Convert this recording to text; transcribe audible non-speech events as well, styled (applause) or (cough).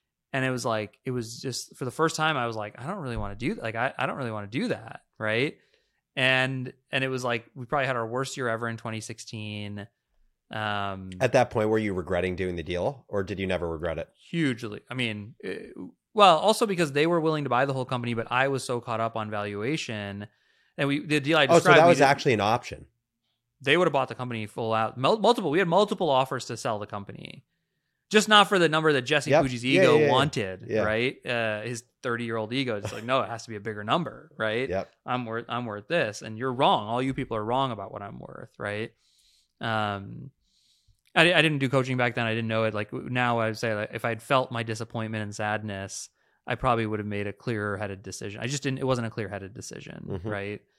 And it was like, it was just for the first time I was like, I don't really want to do that. Like, I, I don't really want to do that. Right. And, and it was like, we probably had our worst year ever in 2016. Um, at that point, were you regretting doing the deal or did you never regret it? Hugely? I mean, well, also because they were willing to buy the whole company, but I was so caught up on valuation and we, the deal I described, oh, so that was actually an option. They would have bought the company full out multiple. We had multiple offers to sell the company, just not for the number that Jesse yep. Fuji's ego yeah, yeah, yeah, wanted. Yeah. Right, uh, his thirty-year-old ego just (laughs) like, no, it has to be a bigger number. Right, yep. I'm worth, I'm worth this, and you're wrong. All you people are wrong about what I'm worth. Right. Um, I, I didn't do coaching back then. I didn't know it. Like now, I'd say like if I'd felt my disappointment and sadness, I probably would have made a clearer headed decision. I just didn't. It wasn't a clear headed decision. Mm-hmm. Right.